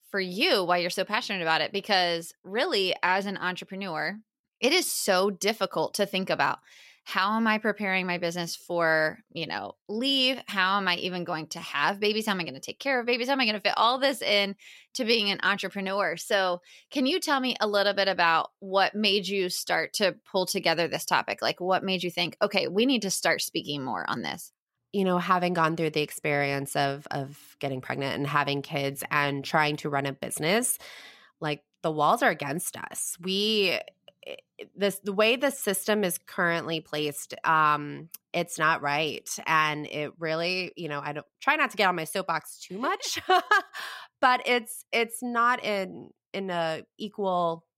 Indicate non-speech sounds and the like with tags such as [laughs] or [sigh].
for you, why you're so passionate about it because really as an entrepreneur, it is so difficult to think about how am i preparing my business for you know leave how am i even going to have babies how am i going to take care of babies how am i going to fit all this in to being an entrepreneur so can you tell me a little bit about what made you start to pull together this topic like what made you think okay we need to start speaking more on this you know having gone through the experience of of getting pregnant and having kids and trying to run a business like the walls are against us we this the way the system is currently placed. Um, it's not right, and it really, you know, I don't, try not to get on my soapbox too much, [laughs] but it's it's not in in a equal